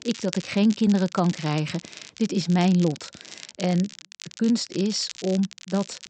Ik dat ik geen kinderen kan krijgen. Dit is mijn lot. En... De kunst is om dat